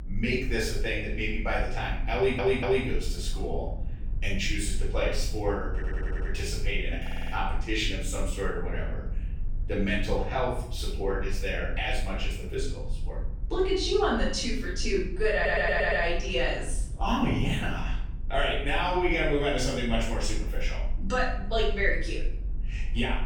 make this a thing that maybe by the time Ellie goes to school and chooses to play a sport or participate in a competition of some sort or whatever the mental health support is there as much as the physical support. Look at you on the two for two good ideas. Oh yeah. All right, now we got to move on to something much more superficial, but like very cute. Yeah.